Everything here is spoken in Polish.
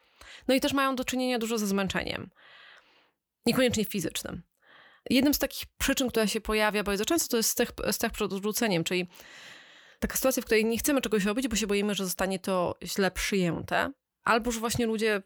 no i też mają do czynienia dużo ze zmęczeniem. Niekoniecznie fizycznym. Jednym z takich przyczyn, która się pojawia bo bardzo często, to jest tych przed odrzuceniem, czyli. Taka sytuacja, w której nie chcemy czegoś robić, bo się boimy, że zostanie to źle przyjęte albo że właśnie ludzie